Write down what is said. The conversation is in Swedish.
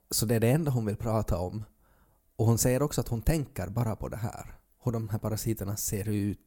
så det är det enda hon vill prata om. Och hon säger också att hon tänker bara på det här. Hur de här parasiterna ser